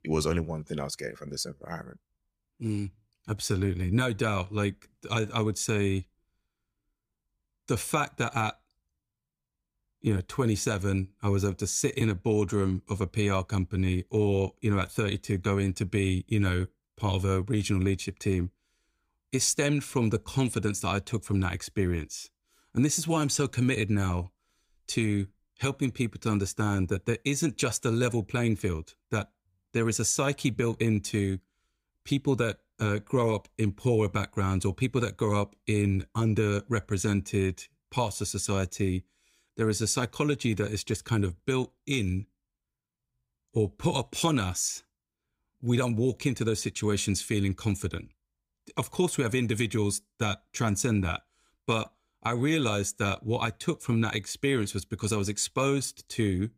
me it was only one thing I was getting from this environment mm, absolutely no doubt like I, I would say. The fact that at you know 27 I was able to sit in a boardroom of a PR company, or you know at 32 go in to be you know part of a regional leadership team, is stemmed from the confidence that I took from that experience. And this is why I'm so committed now to helping people to understand that there isn't just a level playing field; that there is a psyche built into people that. Uh, grow up in poorer backgrounds or people that grow up in underrepresented parts of society, there is a psychology that is just kind of built in or put upon us. We don't walk into those situations feeling confident. Of course, we have individuals that transcend that. But I realized that what I took from that experience was because I was exposed to